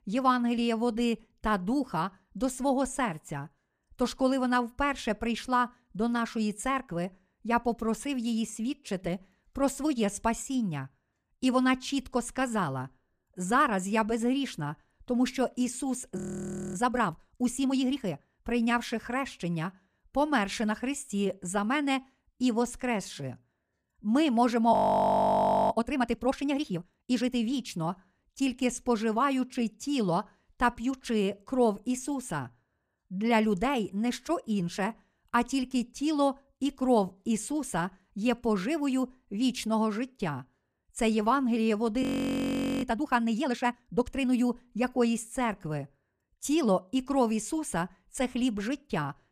Євангеліє води та духа до свого серця. Тож коли вона вперше прийшла до нашої церкви, я попросив її свідчити про своє спасіння. І вона чітко сказала: зараз я безгрішна, тому що Ісус забрав усі мої гріхи, прийнявши хрещення померши на Христі за мене і воскресши. ми можемо отримати прощення гріхів і жити вічно, тільки споживаючи тіло та п'ючи кров Ісуса. Для людей не що інше, а тільки тіло і кров Ісуса є поживою вічного життя. Це Євангеліє, води та духа не є лише доктриною якоїсь церкви. Тіло і кров Ісуса це хліб життя.